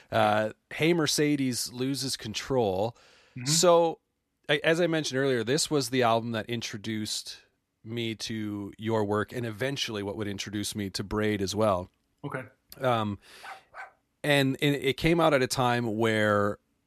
hey Mercedes loses control. Mm-hmm. So I, as I mentioned earlier, this was the album that introduced me to your work and eventually what would introduce me to braid as well. Okay. Um and, and it came out at a time where,